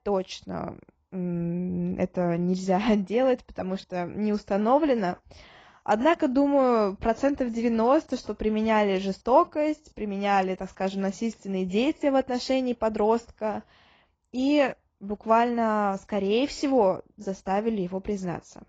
точно. Это нельзя делать, потому что не установлено. Однако, думаю, процентов 90, что применяли жестокость, применяли, так скажем, насильственные действия в отношении подростка и буквально, скорее всего, заставили его признаться.